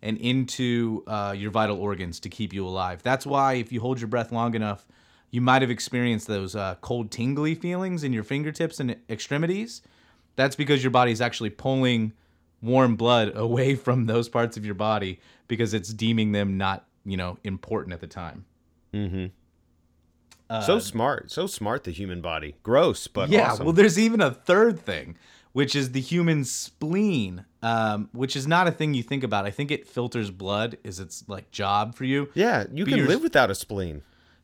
and into uh, your vital organs to keep you alive. That's why if you hold your breath long enough, you might have experienced those uh, cold tingly feelings in your fingertips and extremities. That's because your body is actually pulling warm blood away from those parts of your body because it's deeming them not, you know, important at the time. Mm-hmm. Uh, so smart, so smart the human body. Gross, but yeah. Awesome. Well, there's even a third thing, which is the human spleen, um, which is not a thing you think about. I think it filters blood. Is its like job for you? Yeah, you but can your... live without a spleen.